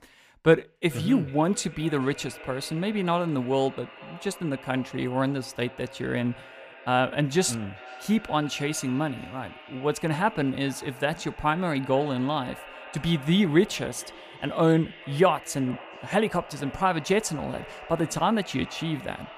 But if mm-hmm. you want to be the richest person, maybe not in the world, but just in the country or in the state that you're in, uh, and just mm. keep on chasing money, right? What's going to happen is if that's your primary goal in life, to be the richest and own yachts and Helicopters and private jets and all that. By the time that you achieve that,